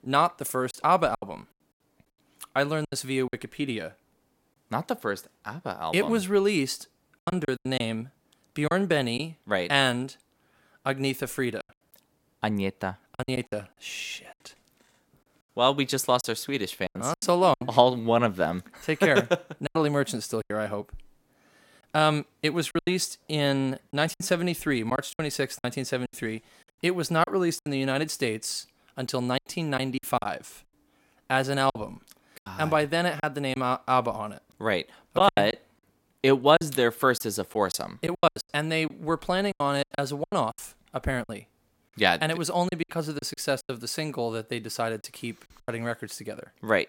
not the first ABBA album. I learned this via Wikipedia. Not the first ABBA album. It was released under the name Bjorn Benny right. and Agnetha Frida. Agnetha. Agnetha. Shit. Well, we just lost our Swedish fans. Oh, so long. All one of them. Take care. Natalie Merchant's still here, I hope. Um, it was released in 1973, March 26, 1973. It was not released in the United States until 1995 as an album. God. And by then it had the name Abba on it, right? But okay. it was their first as a foursome. It was, and they were planning on it as a one-off, apparently. Yeah, and it was only because of the success of the single that they decided to keep cutting records together.